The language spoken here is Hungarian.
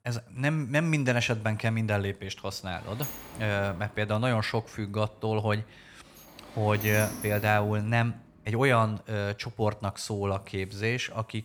ez nem, nem minden esetben kell minden lépést használod. Mert például nagyon sok függ attól, hogy, hogy például nem egy olyan csoportnak szól a képzés,